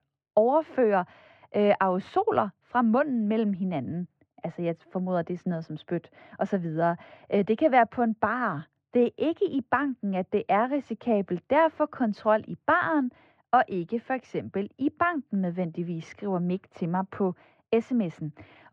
overføre øh, aerosoler fra munden mellem hinanden. Altså, jeg formoder, det er sådan noget som spyt og så videre. det kan være på en bar. Det er ikke i banken, at det er risikabelt. Derfor kontrol i baren og ikke for eksempel i banken nødvendigvis, skriver Mik til mig på sms'en.